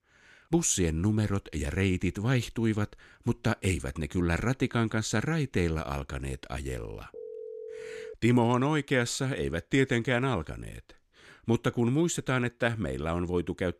Bussien numerot ja reitit vaihtuivat, mutta eivät ne kyllä ratikan kanssa raiteilla alkaneet ajella. Timo on oikeassa, eivät tietenkään alkaneet. Mutta kun muistetaan, että meillä on voitu